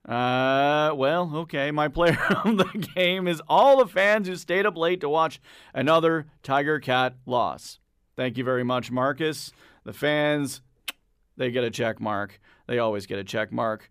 uh, well okay my player of the game is all the fans who stayed up late to watch another tiger cat loss thank you very much marcus the fans they get a check mark they always get a check mark